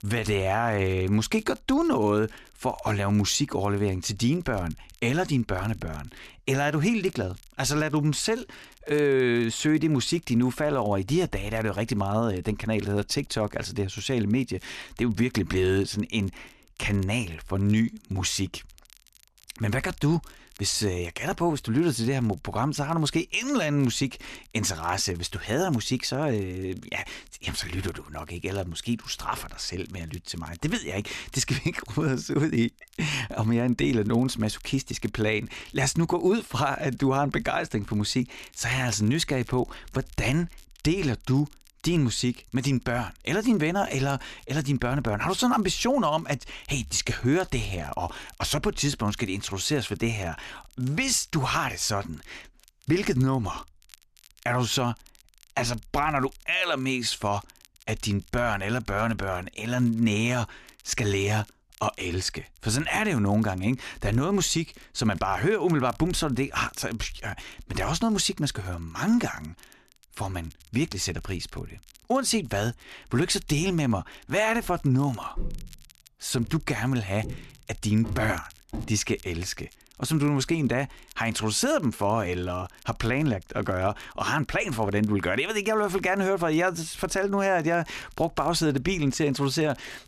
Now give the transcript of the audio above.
hvad det er. Øh, måske gør du noget for at lave musikoverlevering til dine børn, eller dine børnebørn. Eller er du helt ligeglad? Altså lad du dem selv... Øh, Søg det musik, de nu falder over i de her dage, der er det jo rigtig meget, øh, den kanal der hedder TikTok, altså det her sociale medie det er jo virkelig blevet sådan en kanal for ny musik men hvad gør du? hvis øh, jeg gælder på, hvis du lytter til det her program så har du måske en eller anden musikinteresse hvis du hader musik, så øh, ja, jamen så lytter du nok ikke, eller måske du straffer dig selv med at lytte til mig det ved jeg ikke, det skal vi ikke råde os ud i om jeg er en del af nogens masokistiske plan. Lad os nu gå ud fra, at du har en begejstring for musik, så er jeg altså nysgerrig på, hvordan deler du din musik med dine børn, eller dine venner, eller, eller dine børnebørn. Har du sådan en ambition om, at hey, de skal høre det her, og, og så på et tidspunkt skal de introduceres for det her? Hvis du har det sådan, hvilket nummer er du så, altså brænder du allermest for, at dine børn, eller børnebørn, eller nære skal lære og elske. For sådan er det jo nogle gange, ikke? Der er noget musik, som man bare hører umiddelbart, bum, så det, det Men der er også noget musik, man skal høre mange gange, for man virkelig sætter pris på det. Uanset hvad, vil du ikke så dele med mig, hvad er det for et nummer, som du gerne vil have, at dine børn, de skal elske? og som du måske endda har introduceret dem for, eller har planlagt at gøre, og har en plan for, hvordan du vil gøre det. Jeg ved ikke, jeg vil i hvert fald gerne høre fra dig. Jeg fortalte nu her, at jeg brugte bagsædet af bilen til at introducere